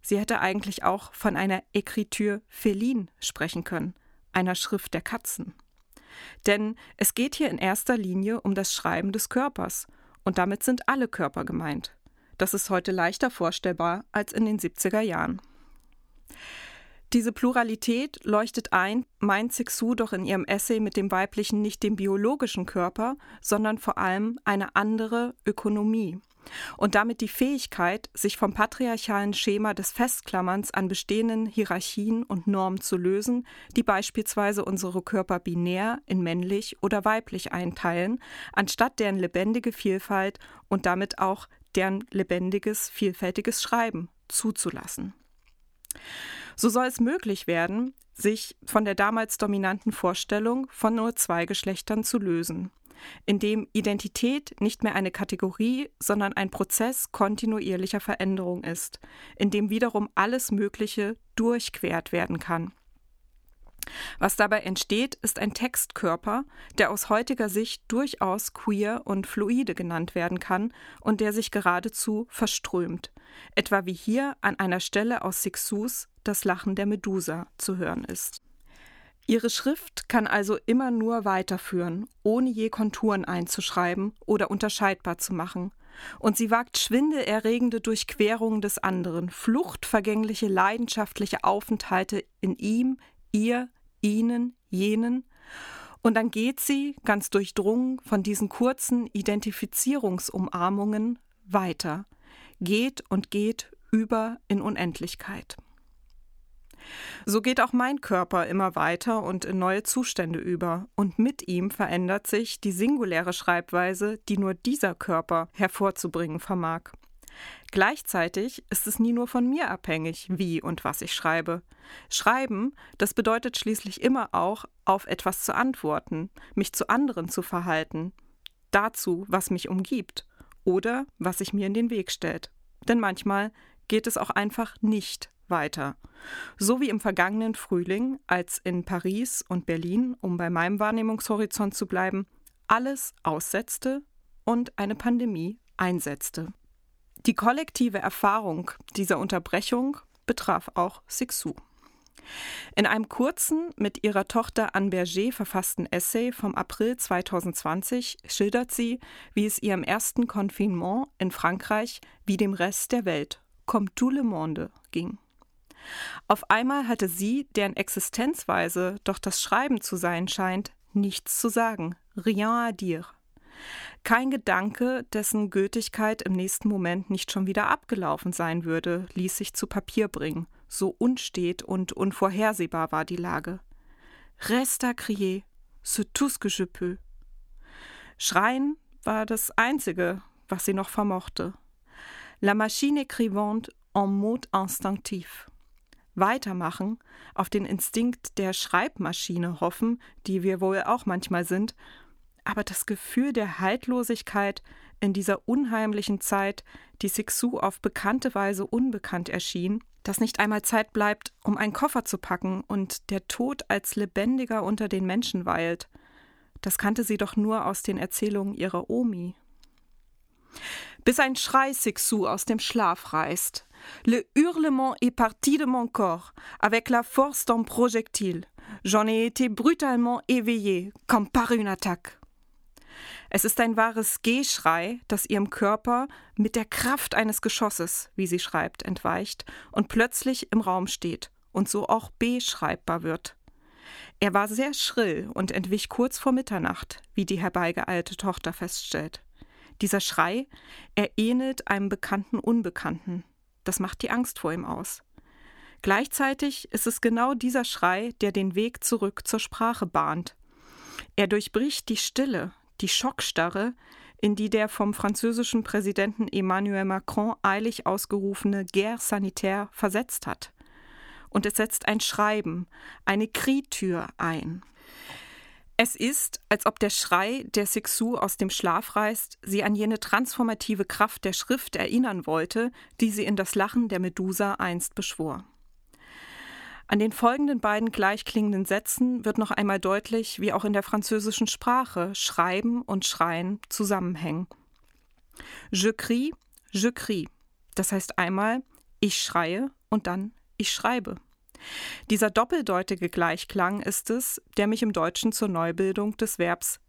sie hätte eigentlich auch von einer Écriture felin sprechen können, einer Schrift der Katzen. Denn es geht hier in erster Linie um das Schreiben des Körpers und damit sind alle Körper gemeint. Das ist heute leichter vorstellbar als in den 70er Jahren. Diese Pluralität leuchtet ein, meint Sixu doch in ihrem Essay mit dem Weiblichen, nicht dem biologischen Körper, sondern vor allem eine andere Ökonomie und damit die Fähigkeit, sich vom patriarchalen Schema des Festklammerns an bestehenden Hierarchien und Normen zu lösen, die beispielsweise unsere Körper binär in männlich oder weiblich einteilen, anstatt deren lebendige Vielfalt und damit auch deren lebendiges, vielfältiges Schreiben zuzulassen. So soll es möglich werden, sich von der damals dominanten Vorstellung von nur zwei Geschlechtern zu lösen. In dem Identität nicht mehr eine Kategorie, sondern ein Prozess kontinuierlicher Veränderung ist, in dem wiederum alles Mögliche durchquert werden kann. Was dabei entsteht, ist ein Textkörper, der aus heutiger Sicht durchaus queer und fluide genannt werden kann und der sich geradezu verströmt, etwa wie hier an einer Stelle aus Sixus das Lachen der Medusa zu hören ist. Ihre Schrift kann also immer nur weiterführen, ohne je Konturen einzuschreiben oder unterscheidbar zu machen. Und sie wagt schwindeerregende Durchquerungen des anderen, fluchtvergängliche, leidenschaftliche Aufenthalte in ihm, ihr, ihnen, jenen. Und dann geht sie, ganz durchdrungen von diesen kurzen Identifizierungsumarmungen, weiter, geht und geht über in Unendlichkeit. So geht auch mein Körper immer weiter und in neue Zustände über, und mit ihm verändert sich die singuläre Schreibweise, die nur dieser Körper hervorzubringen vermag. Gleichzeitig ist es nie nur von mir abhängig, wie und was ich schreibe. Schreiben, das bedeutet schließlich immer auch, auf etwas zu antworten, mich zu anderen zu verhalten, dazu, was mich umgibt oder was sich mir in den Weg stellt. Denn manchmal geht es auch einfach nicht weiter. So wie im vergangenen Frühling, als in Paris und Berlin, um bei meinem Wahrnehmungshorizont zu bleiben, alles aussetzte und eine Pandemie einsetzte. Die kollektive Erfahrung dieser Unterbrechung betraf auch Siksu. In einem kurzen, mit ihrer Tochter Anne Berger verfassten Essay vom April 2020, schildert sie, wie es ihrem ersten Confinement in Frankreich wie dem Rest der Welt, Comme tout le monde ging. Auf einmal hatte sie, deren Existenzweise doch das Schreiben zu sein scheint, nichts zu sagen, rien à dire. Kein Gedanke, dessen Gültigkeit im nächsten Moment nicht schon wieder abgelaufen sein würde, ließ sich zu Papier bringen, so unstet und unvorhersehbar war die Lage. Reste crier, c'est tout ce que je peux. Schreien war das Einzige, was sie noch vermochte. La machine écrivante en mode instinctif. Weitermachen, auf den Instinkt der Schreibmaschine hoffen, die wir wohl auch manchmal sind. Aber das Gefühl der Haltlosigkeit in dieser unheimlichen Zeit, die Sixu auf bekannte Weise unbekannt erschien, dass nicht einmal Zeit bleibt, um einen Koffer zu packen und der Tod als Lebendiger unter den Menschen weilt, das kannte sie doch nur aus den Erzählungen ihrer Omi. Bis ein Schrei-Sixu aus dem Schlaf reißt. Le hurlement est parti de mon corps, avec la force d'un projectile. J'en ai été brutalement éveillé, comme par une attaque. Es ist ein wahres Gehschrei, das ihrem Körper mit der Kraft eines Geschosses, wie sie schreibt, entweicht und plötzlich im Raum steht und so auch b beschreibbar wird. Er war sehr schrill und entwich kurz vor Mitternacht, wie die herbeigeeilte Tochter feststellt. Dieser Schrei ähnelt einem bekannten Unbekannten. Das macht die Angst vor ihm aus. Gleichzeitig ist es genau dieser Schrei, der den Weg zurück zur Sprache bahnt. Er durchbricht die Stille, die Schockstarre, in die der vom französischen Präsidenten Emmanuel Macron eilig ausgerufene Guerre sanitaire versetzt hat. Und es setzt ein Schreiben, eine Kriegtür ein. Es ist, als ob der Schrei, der Sexu aus dem Schlaf reißt, sie an jene transformative Kraft der Schrift erinnern wollte, die sie in das Lachen der Medusa einst beschwor. An den folgenden beiden gleichklingenden Sätzen wird noch einmal deutlich, wie auch in der französischen Sprache Schreiben und Schreien zusammenhängen. Je crie, je crie. Das heißt einmal, ich schreie und dann ich schreibe. Dieser doppeldeutige Gleichklang ist es, der mich im Deutschen zur Neubildung des Verbs